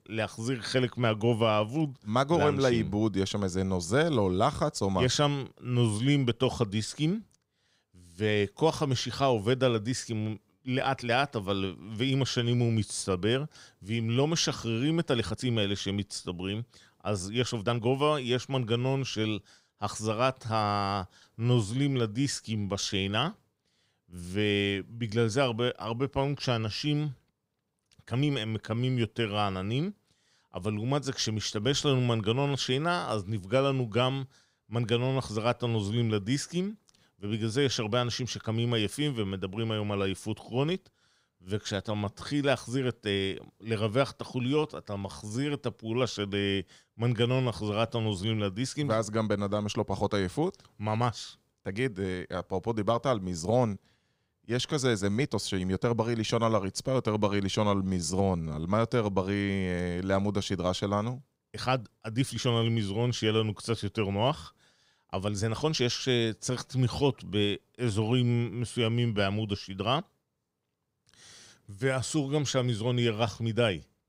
חלק מהגובה האבוד. מה לאנשים. גורם לעיבוד? יש שם איזה נוזל או לחץ או מה? יש שם נוזלים בתוך הדיסקים, וכוח המשיכה עובד על הדיסקים לאט-לאט, אבל... ועם השנים הוא מצטבר. ואם לא משחררים את הלחצים האלה שמצטברים, אז יש אובדן גובה, יש מנגנון של... החזרת הנוזלים לדיסקים בשינה ובגלל זה הרבה, הרבה פעמים כשאנשים קמים הם מקמים יותר רעננים רע אבל לעומת זה כשמשתמש לנו מנגנון השינה אז נפגע לנו גם מנגנון החזרת הנוזלים לדיסקים ובגלל זה יש הרבה אנשים שקמים עייפים ומדברים היום על עייפות כרונית וכשאתה מתחיל להחזיר את, לרווח את החוליות, אתה מחזיר את הפעולה של מנגנון החזרת הנוזמים לדיסקים, ואז גם בן אדם יש לו פחות עייפות? ממש. תגיד, אפרופו דיברת על מזרון, יש כזה איזה מיתוס שאם יותר בריא לישון על הרצפה, יותר בריא לישון על מזרון. על מה יותר בריא לעמוד השדרה שלנו? אחד, עדיף לישון על מזרון, שיהיה לנו קצת יותר נוח, אבל זה נכון שצריך תמיכות באזורים מסוימים בעמוד השדרה. ואסור גם שהמזרון יהיה רך מדי,